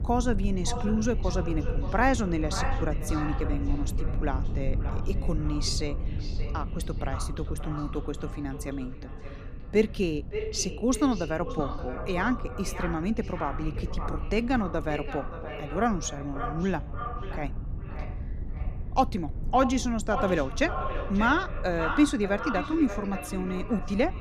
cosa viene escluso e cosa viene compreso nelle assicurazioni che vengono stipulate e connesse a questo prestito, questo mutuo, questo finanziamento. Perché se costano davvero poco è anche estremamente probabile che ti proteggano davvero poco, e allora non servono a nulla. Ok, ottimo. Oggi sono stata veloce. Ma eh, penso di averti dato un'informazione utile